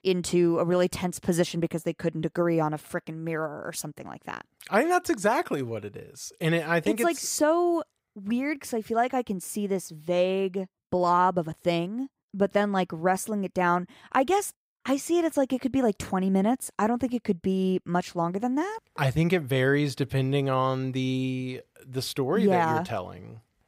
into a really tense position because they couldn't agree on a freaking mirror or something like that I think mean, that's exactly what it is, and it, I think it's, it's like so weird because I feel like I can see this vague blob of a thing, but then like wrestling it down. I guess I see it. It's like it could be like twenty minutes. I don't think it could be much longer than that. I think it varies depending on the the story yeah. that you're telling.